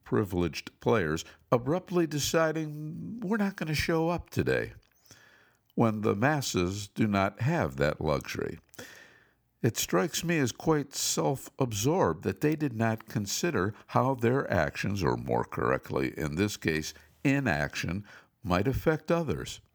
privileged players abruptly deciding, we're not going to show up today, when the masses do not have that luxury. It strikes me as quite self absorbed that they did not consider how their actions, or more correctly in this case, inaction, might affect others.